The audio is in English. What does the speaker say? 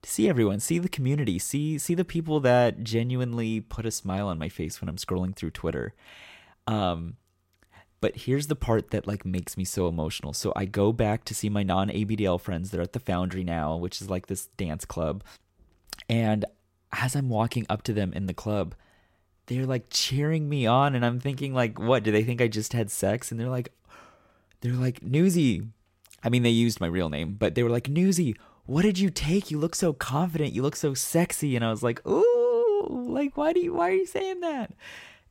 To see everyone, see the community, see see the people that genuinely put a smile on my face when I'm scrolling through Twitter. Um, but here's the part that like makes me so emotional. So I go back to see my non-ABDL friends that are at the Foundry now, which is like this dance club. And as I'm walking up to them in the club, they're like cheering me on, and I'm thinking like, what do they think I just had sex? And they're like, they're like Newsy. I mean, they used my real name, but they were like Newsy. What did you take? You look so confident. You look so sexy, and I was like, "Ooh, like, why do you? Why are you saying that?"